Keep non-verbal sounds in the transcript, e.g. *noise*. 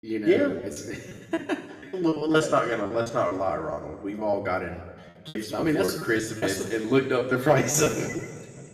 You know yeah. it's *laughs* let's but, not gonna let's not lie, Ronald. We've all gotten gifts before I mean, that's, Christmas that's, and looked up the price of it.